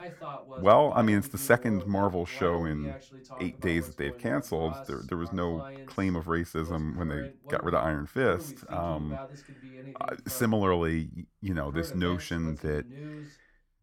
Well, I mean, it's the second Marvel show in eight days that they've canceled. There, there was no claim of racism when they got rid of Iron Fist. Um, uh, similarly, you know, this notion that